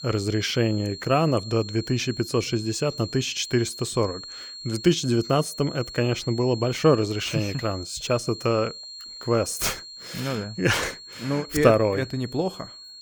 разрешение экранов до 2560 на 1440. В 2019-м это, конечно, было большое разрешение экрана. Сейчас это квест. Ну да. Ну, Второй. Это, это неплохо.